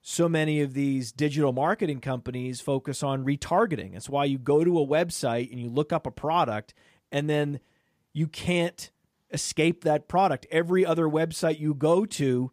so many of these digital marketing companies focus on retargeting. That's why you go to a website and you look up a product and then you can't escape that product. Every other website you go to